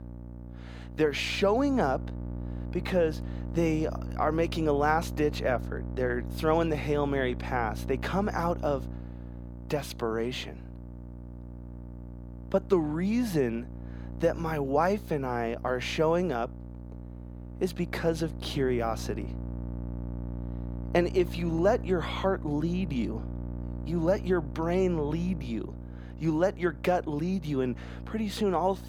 They're showing up because they are making a last ditch effort. They're throwing the Hail Mary pass. They come out of desperation. But the reason that my wife and I are showing up is because of curiosity. And if you let your heart lead you, you let your brain lead you, you let your gut lead you, and pretty soon all